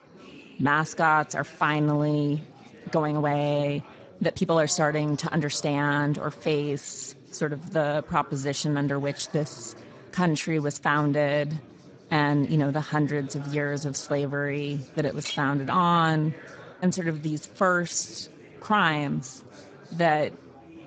mascots are finally going away, that people are starting to understand or face sort of the proposition under which this. Country was founded, and you know, the hundreds of years of slavery that it was founded on, and sort of these first crimes that